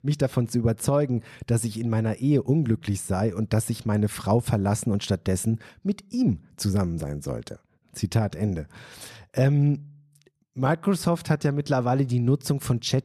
mich davon zu überzeugen, dass ich in meiner Ehe unglücklich sei und dass ich meine Frau verlassen und stattdessen mit ihm zusammen sein sollte. Zitat Ende. Ähm, Microsoft hat ja mittlerweile die Nutzung von